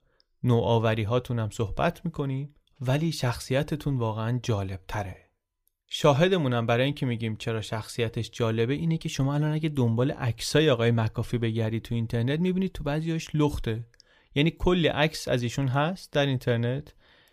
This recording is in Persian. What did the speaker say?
نوآوری هم صحبت میکنیم ولی شخصیتتون واقعا جالب تره شاهدمون هم برای اینکه میگیم چرا شخصیتش جالبه اینه که شما الان اگه دنبال عکسای آقای مکافی بگردی تو اینترنت میبینید تو بعضیاش لخته یعنی کلی عکس از ایشون هست در اینترنت